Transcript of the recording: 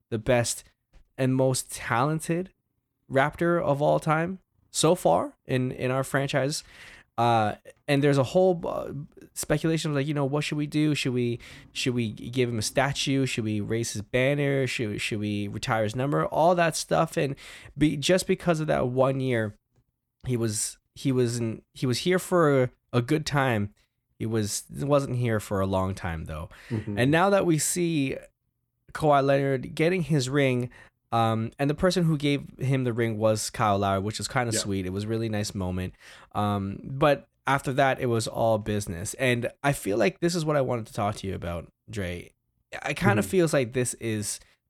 the best and most talented Raptor of all time so far in in our franchise. Uh, and there's a whole b- speculation of like, you know, what should we do? Should we should we give him a statue? Should we raise his banner? Should should we retire his number? All that stuff, and be just because of that one year. He was, he, was in, he was here for a good time. He was, wasn't here for a long time, though. Mm-hmm. And now that we see Kawhi Leonard getting his ring, um, and the person who gave him the ring was Kyle Lowry, which was kind of yeah. sweet. It was a really nice moment. Um, but after that, it was all business. And I feel like this is what I wanted to talk to you about, Dre. I kind of mm-hmm. feels like this is